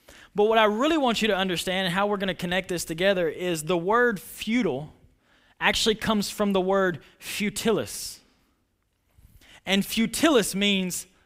But what I really want you to understand and how we're going to connect this together is the word futile. Actually comes from the word futilis. And futilis means